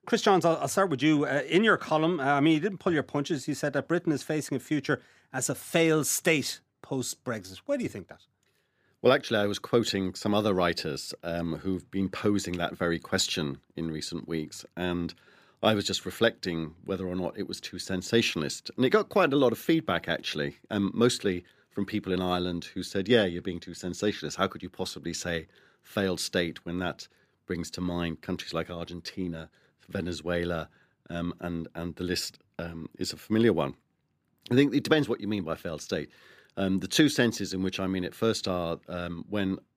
chris johns, i'll start with you. Uh, in your column, uh, i mean, you didn't pull your punches. you said that britain is facing a future as a failed state post-brexit. where do you think that? well, actually, i was quoting some other writers um, who've been posing that very question in recent weeks, and i was just reflecting whether or not it was too sensationalist. and it got quite a lot of feedback, actually, and um, mostly from people in ireland who said, yeah, you're being too sensationalist. how could you possibly say failed state when that brings to mind countries like argentina? venezuela um, and and the list um, is a familiar one. i think it depends what you mean by failed state. Um, the two senses in which i mean it first are um, when